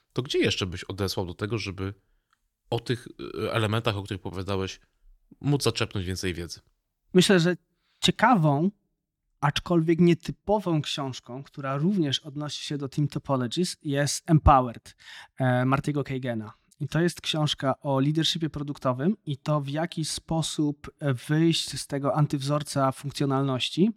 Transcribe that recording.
to gdzie jeszcze byś odesłał do tego, żeby o tych elementach, o których opowiadałeś, móc odczepnąć więcej wiedzy. Myślę, że ciekawą, aczkolwiek nietypową książką, która również odnosi się do Team Topologies jest Empowered Marty'ego Kegena. I to jest książka o leadershipie produktowym i to w jaki sposób wyjść z tego antywzorca funkcjonalności